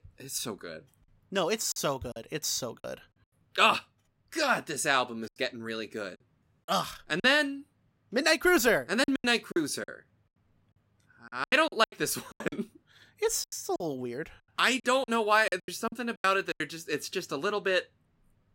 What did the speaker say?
it's so good. No, it's so good. It's so good. Oh, god this album is getting really good. Ugh. And then Midnight Cruiser! And then Midnight Cruiser. I don't like this one. It's just a little weird. I don't know why there's something about it that are just it's just a little bit.